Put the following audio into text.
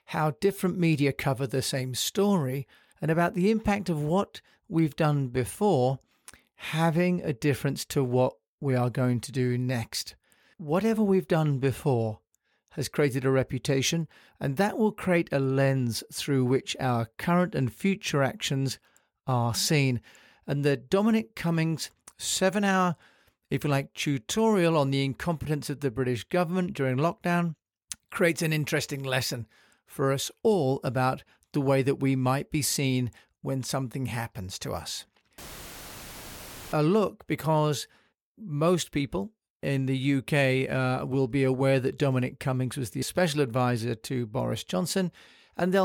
how different media cover the same story and about the impact of what we've done before having a difference to what we are going to do next. Whatever we've done before. Has created a reputation and that will create a lens through which our current and future actions are seen. And the Dominic Cummings seven hour, if you like, tutorial on the incompetence of the British government during lockdown creates an interesting lesson for us all about the way that we might be seen when something happens to us. a look because most people. In the UK, uh, will be aware that Dominic Cummings was the special advisor to Boris Johnson, and